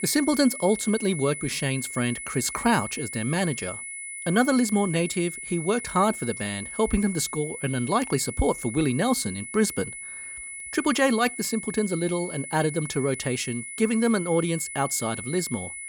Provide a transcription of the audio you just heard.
Simpletons ultimately worked with Shane's friend Chris Crouch as their manager. Another Lismore native, he worked hard for the band, helping them to score an unlikely support for Willie Nelson in Brisbane. Triple J liked the Simpletons a little and added them to rotation, giving them an audience outside of Lismore.